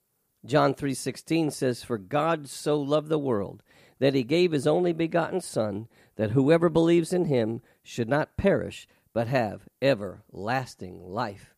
john 3:16 says for god so loved the world that he gave his only begotten son that whoever believes in him should not perish but have everlasting life.